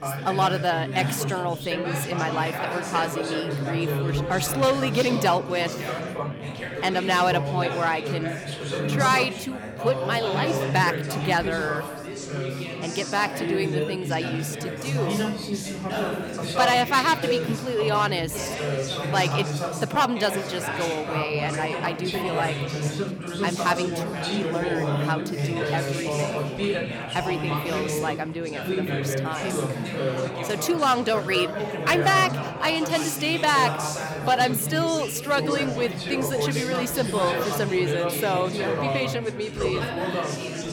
a lot of the external things in my life that were causing me grief were are slowly getting dealt with, and I'm now at a point where I can try to put my life back together and get back to doing the things i used to do but I, if i have to be completely honest like it the problem doesn't just go away and I, I do feel like i'm having to relearn how to do everything everything feels like i'm doing it for the first time so too long don't read i'm back i intend to stay back but i'm still struggling with things that should be really simple for some reason so you know be patient with me please